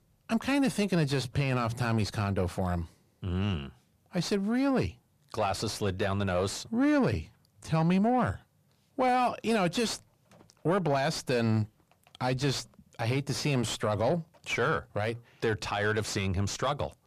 I'm kind of thinking of just paying off Tommy's condo for him. Mm-hmm. I said, "Really." Glasses slid down the nose. Really? Tell me more. Well, you know, just we're blessed and I just, I hate to see him struggle. Sure. Right? They're tired of seeing him struggle.